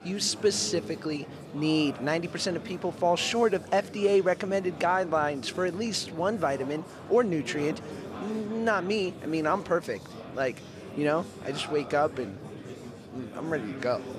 you specifically need. 90% of people fall short of FDA recommended guidelines for at least one vitamin or nutrient. Not me. I mean, I'm perfect. Like, you know, I just wake up and I'm ready to go